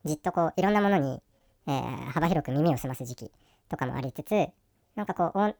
じっとこういろんなものにえー、幅広く耳を澄ます時期とかもありつつなんかこうお